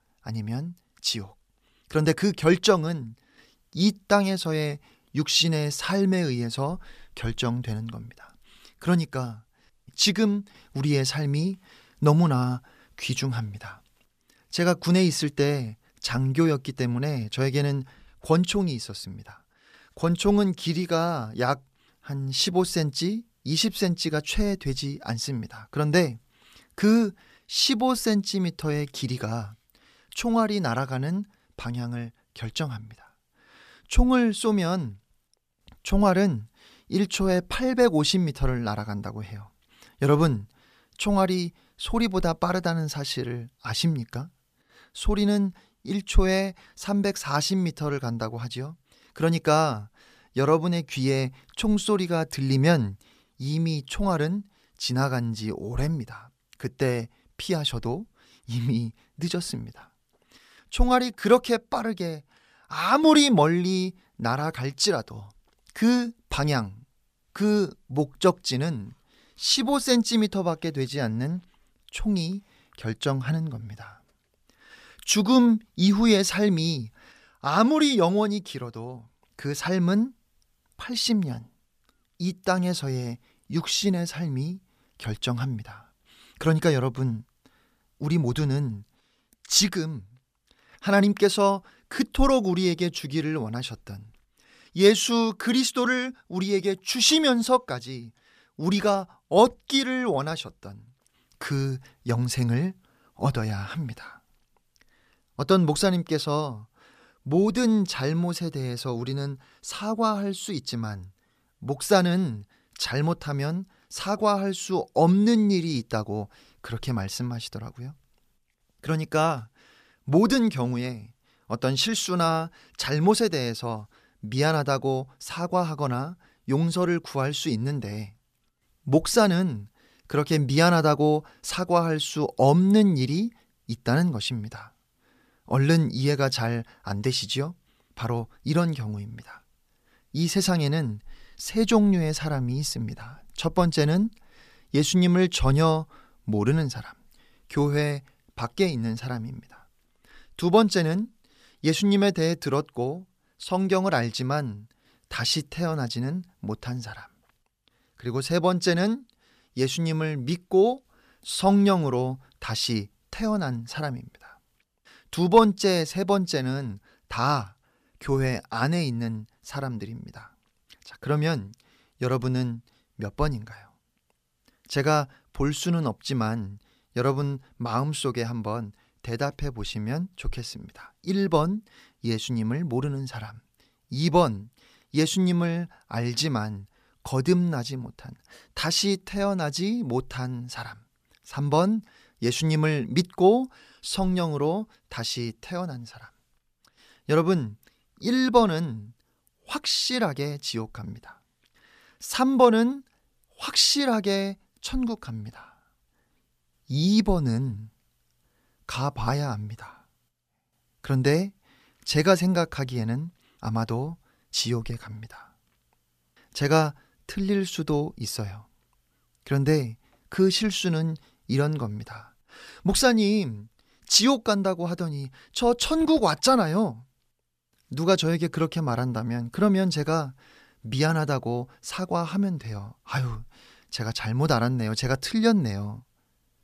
아니면 지옥. 그런데 그 결정은 이 땅에서의 육신의 삶에 의해서 결정되는 겁니다. 그러니까 지금 우리의 삶이 너무나 귀중합니다. 제가 군에 있을 때 장교였기 때문에 저에게는 권총이 있었습니다. 권총은 길이가 약한 15cm, 20cm가 최대지 않습니다. 그런데 그 15cm의 길이가 총알이 날아가는 방향을 결정합니다. 총을 쏘면 총알은 1초에 850m를 날아간다고 해요. 여러분 총알이 소리보다 빠르다는 사실을 아십니까? 소리는 1초에 340m를 간다고 하지요. 그러니까 여러분의 귀에 총소리가 들리면 이미 총알은 지나간 지 오래입니다. 그때 피하셔도 이미 늦었습니다. 총알이 그렇게 빠르게 아무리 멀리 날아갈지라도 그 방향, 그 목적지는 15cm 밖에 되지 않는 총이 결정하는 겁니다. 죽음 이후의 삶이 아무리 영원히 길어도 그 삶은 80년 이 땅에서의 육신의 삶이 결정합니다. 그러니까 여러분, 우리 모두는 지금 하나님께서 그토록 우리에게 주기를 원하셨던 예수 그리스도를 우리에게 주시면서까지 우리가 얻기를 원하셨던 그 영생을 얻어야 합니다. 어떤 목사님께서 모든 잘못에 대해서 우리는 사과할 수 있지만, 목사는 잘못하면 사과할 수 없는 일이 있다고 그렇게 말씀하시더라고요. 그러니까, 모든 경우에 어떤 실수나 잘못에 대해서 미안하다고 사과하거나 용서를 구할 수 있는데, 목사는 그렇게 미안하다고 사과할 수 없는 일이 있다는 것입니다. 얼른 이해가 잘안 되시죠? 바로 이런 경우입니다. 이 세상에는 세 종류의 사람이 있습니다. 첫 번째는 예수님을 전혀 모르는 사람, 교회 밖에 있는 사람입니다. 두 번째는 예수님에 대해 들었고 성경을 알지만 다시 태어나지는 못한 사람. 그리고 세 번째는 예수님을 믿고 성령으로 다시 태어난 사람입니다. 두 번째, 세 번째는 다 교회 안에 있는 사람들입니다. 자, 그러면 여러분은 몇 번인가요? 제가 볼 수는 없지만 여러분 마음속에 한번 대답해 보시면 좋겠습니다. 1번, 예수님을 모르는 사람. 2번, 예수님을 알지만 거듭나지 못한, 다시 태어나지 못한 사람. 3번, 예수님을 믿고 성령으로 다시 태어난 사람. 여러분, 1번은 확실하게 지옥 갑니다. 3번은 확실하게 천국 갑니다. 2번은 가 봐야 합니다. 그런데 제가 생각하기에는 아마도 지옥에 갑니다. 제가 틀릴 수도 있어요. 그런데 그 실수는 이런 겁니다. 목사님, 지옥 간다고 하더니 저 천국 왔잖아요. 누가 저에게 그렇게 말한다면, 그러면 제가 미안하다고 사과하면 돼요. 아유, 제가 잘못 알았네요. 제가 틀렸네요.